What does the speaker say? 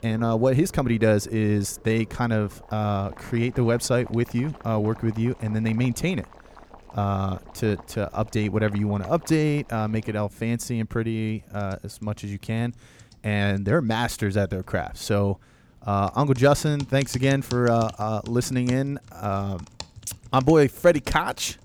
And uh, what his company does is they kind of uh, create the website with you, uh, work with you, and then they maintain it uh, to, to update whatever you want to update, uh, make it all fancy and pretty uh, as much as you can. And they're masters at their craft. So, uh, Uncle Justin, thanks again for uh, uh, listening in. Uh, my boy Freddie Koch